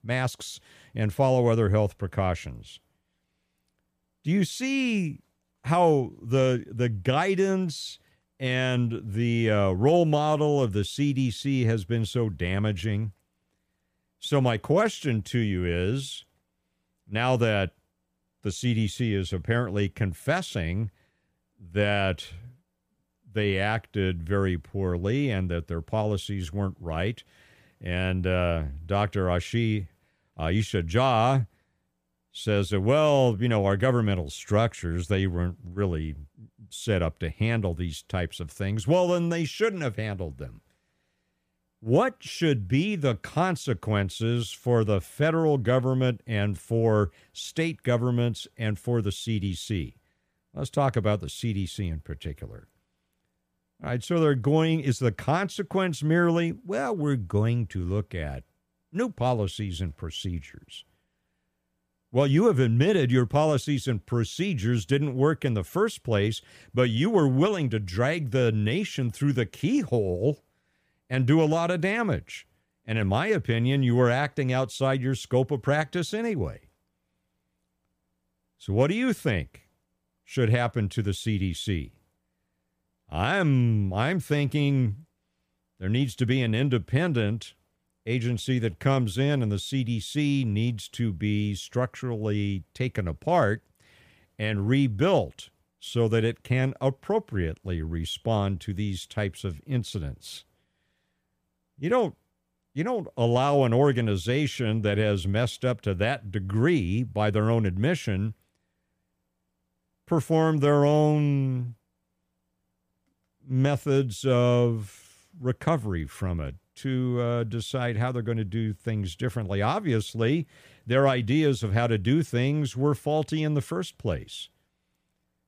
masks and follow other health precautions. Do you see? How the the guidance and the uh, role model of the CDC has been so damaging. So my question to you is, now that the CDC is apparently confessing that they acted very poorly and that their policies weren't right. And uh, Dr. Ashi Aisha Ja, Says that, well, you know, our governmental structures, they weren't really set up to handle these types of things. Well, then they shouldn't have handled them. What should be the consequences for the federal government and for state governments and for the CDC? Let's talk about the CDC in particular. All right, so they're going, is the consequence merely, well, we're going to look at new policies and procedures. Well you have admitted your policies and procedures didn't work in the first place but you were willing to drag the nation through the keyhole and do a lot of damage and in my opinion you were acting outside your scope of practice anyway So what do you think should happen to the CDC I'm I'm thinking there needs to be an independent Agency that comes in and the CDC needs to be structurally taken apart and rebuilt so that it can appropriately respond to these types of incidents. You don't you don't allow an organization that has messed up to that degree by their own admission perform their own methods of recovery from it to uh, decide how they're going to do things differently obviously their ideas of how to do things were faulty in the first place